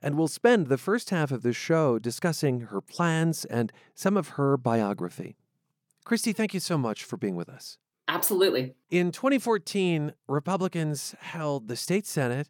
and will spend the first half of the show discussing her plans and some of her biography. Christy, thank you so much for being with us. Absolutely. In 2014, Republicans held the state Senate,